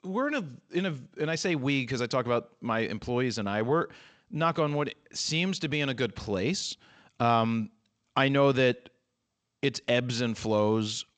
are in a, in a and I say we because I talk about my employees and I. We're knock on wood seems to be in a good place. Um, I know that it's ebbs and flows.